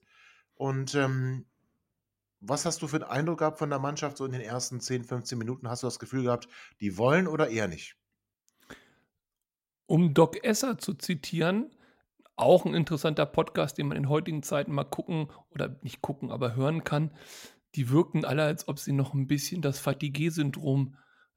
Und ähm, was hast du für einen Eindruck gehabt von der Mannschaft? So in den ersten 10, 15 Minuten hast du das Gefühl gehabt, die wollen oder eher nicht? Um Doc Esser zu zitieren, auch ein interessanter Podcast, den man in heutigen Zeiten mal gucken oder nicht gucken, aber hören kann. Die wirkten alle, als ob sie noch ein bisschen das Fatigue-Syndrom